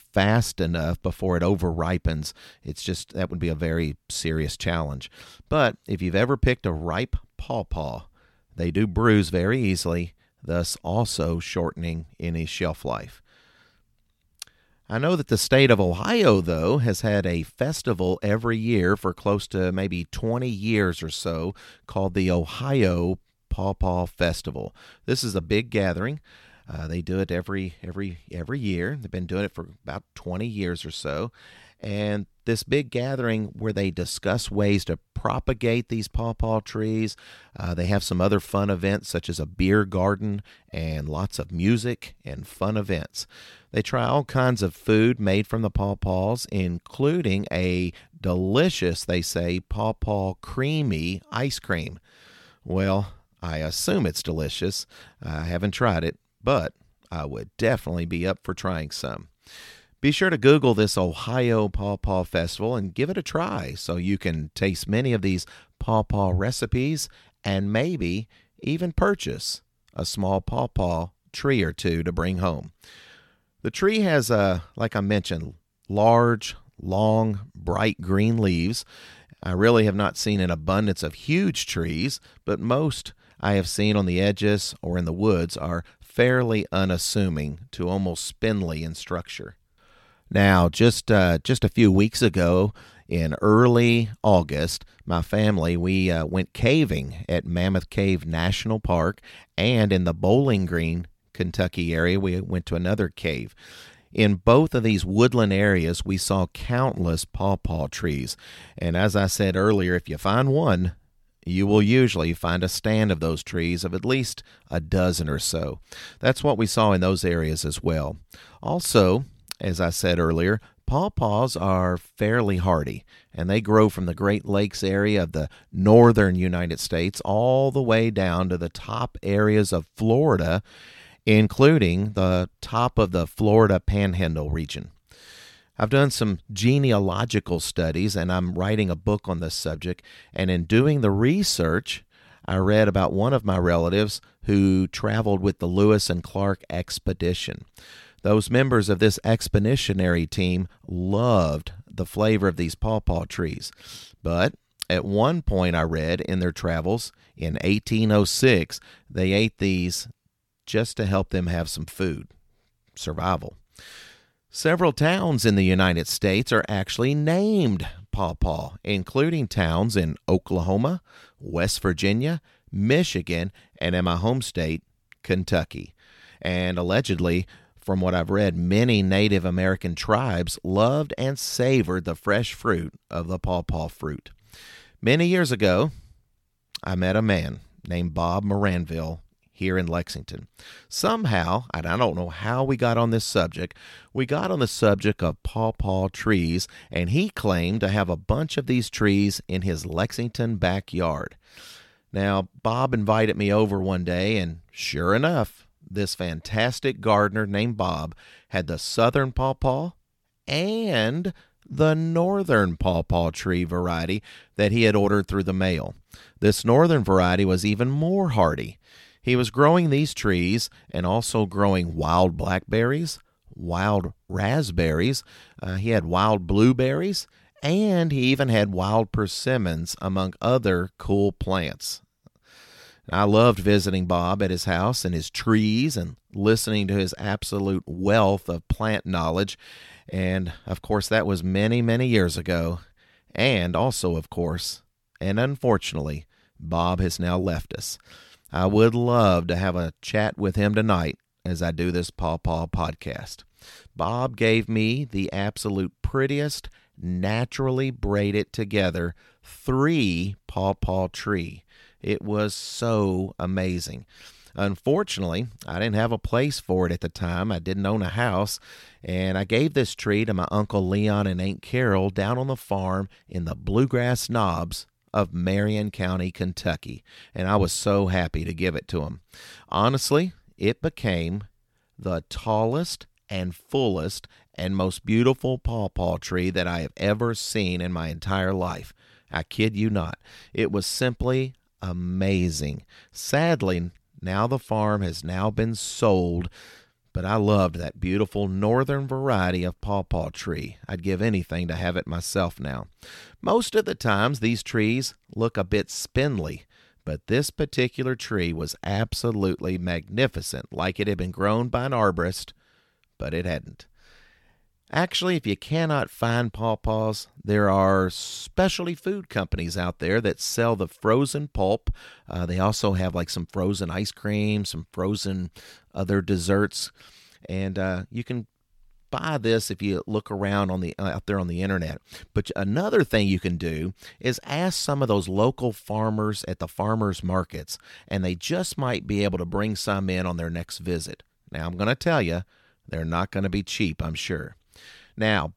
fast enough before it over ripens. It's just that would be a very serious challenge. But if you've ever picked a ripe pawpaw, they do bruise very easily, thus also shortening any shelf life. I know that the state of Ohio, though, has had a festival every year for close to maybe 20 years or so, called the Ohio Paw Paw Festival. This is a big gathering. Uh, they do it every every every year. They've been doing it for about 20 years or so. And this big gathering where they discuss ways to propagate these pawpaw trees. Uh, they have some other fun events, such as a beer garden and lots of music and fun events. They try all kinds of food made from the pawpaws, including a delicious, they say, pawpaw creamy ice cream. Well, I assume it's delicious. I haven't tried it, but I would definitely be up for trying some. Be sure to Google this Ohio Pawpaw Festival and give it a try so you can taste many of these pawpaw recipes and maybe even purchase a small pawpaw tree or two to bring home. The tree has, a, like I mentioned, large, long, bright green leaves. I really have not seen an abundance of huge trees, but most I have seen on the edges or in the woods are fairly unassuming to almost spindly in structure. Now, just uh, just a few weeks ago, in early August, my family, we uh, went caving at Mammoth Cave National Park, and in the Bowling Green, Kentucky area, we went to another cave. In both of these woodland areas, we saw countless pawpaw trees. And as I said earlier, if you find one, you will usually find a stand of those trees of at least a dozen or so. That's what we saw in those areas as well. Also, as I said earlier, pawpaws are fairly hardy and they grow from the Great Lakes area of the northern United States all the way down to the top areas of Florida, including the top of the Florida Panhandle region. I've done some genealogical studies and I'm writing a book on this subject. And in doing the research, I read about one of my relatives who traveled with the Lewis and Clark expedition. Those members of this expeditionary team loved the flavor of these pawpaw trees. But at one point, I read in their travels in 1806, they ate these just to help them have some food, survival. Several towns in the United States are actually named pawpaw, including towns in Oklahoma, West Virginia, Michigan, and in my home state, Kentucky. And allegedly, from what I've read, many Native American tribes loved and savored the fresh fruit of the pawpaw fruit. Many years ago, I met a man named Bob Moranville here in Lexington. Somehow, and I don't know how we got on this subject, we got on the subject of pawpaw trees, and he claimed to have a bunch of these trees in his Lexington backyard. Now, Bob invited me over one day, and sure enough, this fantastic gardener named Bob had the southern pawpaw and the northern pawpaw tree variety that he had ordered through the mail. This northern variety was even more hardy. He was growing these trees and also growing wild blackberries, wild raspberries, uh, he had wild blueberries, and he even had wild persimmons, among other cool plants i loved visiting bob at his house and his trees and listening to his absolute wealth of plant knowledge and of course that was many many years ago and also of course and unfortunately bob has now left us i would love to have a chat with him tonight as i do this pawpaw podcast bob gave me the absolute prettiest naturally braided together three pawpaw tree it was so amazing unfortunately i didn't have a place for it at the time i didn't own a house and i gave this tree to my uncle leon and aunt carol down on the farm in the bluegrass knobs of marion county kentucky and i was so happy to give it to them honestly it became the tallest and fullest and most beautiful pawpaw tree that i have ever seen in my entire life i kid you not it was simply amazing. sadly, now the farm has now been sold. but i loved that beautiful northern variety of pawpaw tree. i'd give anything to have it myself now. most of the times these trees look a bit spindly, but this particular tree was absolutely magnificent, like it had been grown by an arborist. but it hadn't. Actually, if you cannot find pawpaws, there are specialty food companies out there that sell the frozen pulp. Uh, they also have like some frozen ice cream, some frozen other desserts, and uh, you can buy this if you look around on the uh, out there on the internet. But another thing you can do is ask some of those local farmers at the farmers markets, and they just might be able to bring some in on their next visit. Now I'm going to tell you, they're not going to be cheap. I'm sure. Now